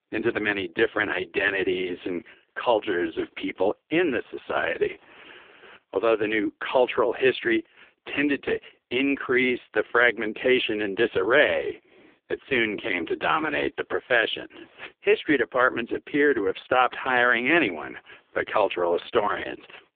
Into the many different identities and cultures of people in the society. Although the new cultural history tended to increase the fragmentation and disarray, it soon came to dominate the profession. History departments appear to have stopped hiring anyone but cultural historians,